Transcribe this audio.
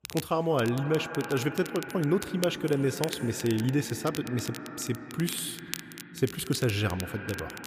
contrairement à l'image peut- je vais peut-être prendre une autre image que la naissance mais c'est l'idée c'est ça mais c'est, c'est plus c'est plus que ça germe en fait d'abord